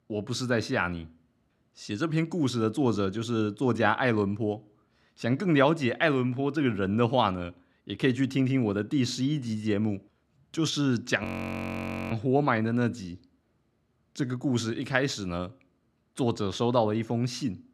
我不是在吓你。写这篇故事的作者就是作家爱伦坡。想更了解爱伦坡这个人的话呢，也可以去听听我的第十一集节目，就是讲活埋的那集。这个故事一开始呢，作者收到了一封信